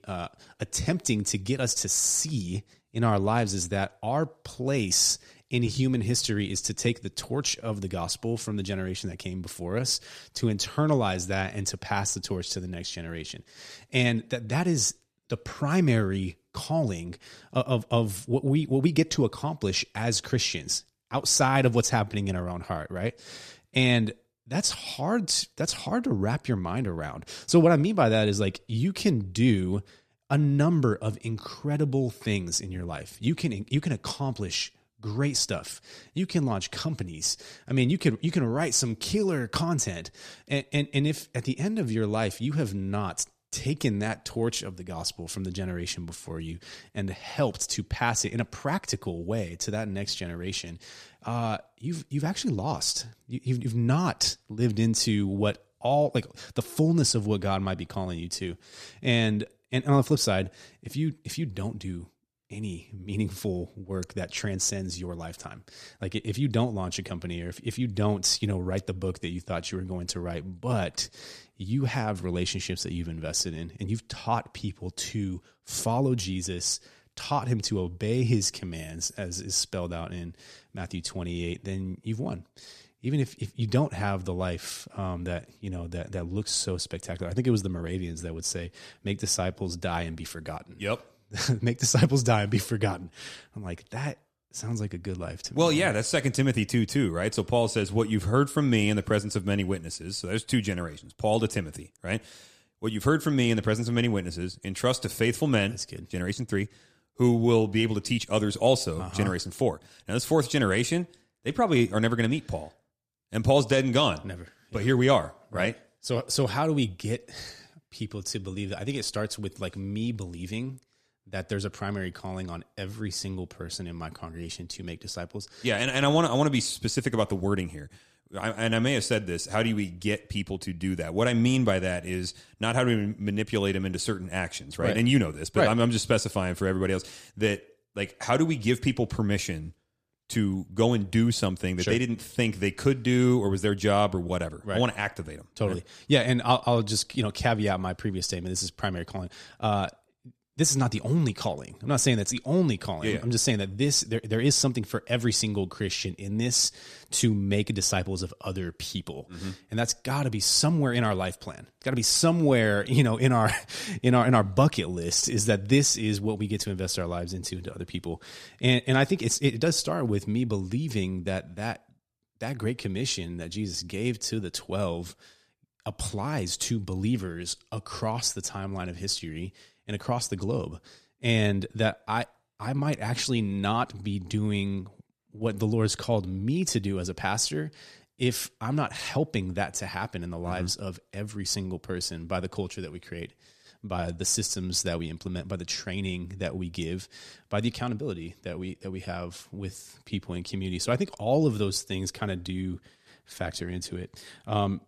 uh, attempting to get us to see in our lives is that our place in human history is to take the torch of the gospel from the generation that came before us to internalize that and to pass the torch to the next generation. And that that is the primary calling of of what we what we get to accomplish as Christians outside of what's happening in our own heart, right? And that's hard to, that's hard to wrap your mind around. So what I mean by that is like you can do a number of incredible things in your life. You can you can accomplish great stuff. You can launch companies. I mean, you can, you can write some killer content. And, and and if at the end of your life you have not taken that torch of the gospel from the generation before you and helped to pass it in a practical way to that next generation, uh you you've actually lost. You you've, you've not lived into what all like the fullness of what God might be calling you to. And and on the flip side, if you if you don't do any meaningful work that transcends your lifetime. Like if you don't launch a company or if, if you don't, you know, write the book that you thought you were going to write, but you have relationships that you've invested in and you've taught people to follow Jesus, taught him to obey his commands, as is spelled out in Matthew 28, then you've won. Even if, if you don't have the life um, that, you know, that, that looks so spectacular. I think it was the Moravians that would say, make disciples die and be forgotten. Yep. Make disciples die and be forgotten. I'm like, that sounds like a good life to well, me. Well, yeah, that's Second Timothy 2, too, right? So Paul says, What you've heard from me in the presence of many witnesses, so there's two generations, Paul to Timothy, right? What you've heard from me in the presence of many witnesses, in trust to faithful men, generation three, who will be able to teach others also uh-huh. generation four. Now this fourth generation, they probably are never gonna meet Paul. And Paul's dead and gone. Never. Yeah. But here we are, right. right? So so how do we get people to believe that? I think it starts with like me believing. That there's a primary calling on every single person in my congregation to make disciples. Yeah, and and I want to I want to be specific about the wording here. I, and I may have said this. How do we get people to do that? What I mean by that is not how do we manipulate them into certain actions, right? right. And you know this, but right. I'm, I'm just specifying for everybody else that like how do we give people permission to go and do something that sure. they didn't think they could do or was their job or whatever? Right. I want to activate them totally. Right? Yeah, and I'll I'll just you know caveat my previous statement. This is primary calling. Uh, this is not the only calling i'm not saying that's the only calling yeah, yeah. i'm just saying that this there, there is something for every single christian in this to make disciples of other people mm-hmm. and that's got to be somewhere in our life plan it's got to be somewhere you know in our in our in our bucket list is that this is what we get to invest our lives into into other people and and i think it's it does start with me believing that that that great commission that jesus gave to the 12 applies to believers across the timeline of history and across the globe, and that I I might actually not be doing what the Lord's called me to do as a pastor, if I'm not helping that to happen in the mm-hmm. lives of every single person by the culture that we create, by the systems that we implement, by the training that we give, by the accountability that we that we have with people in community. So I think all of those things kind of do factor into it. Um,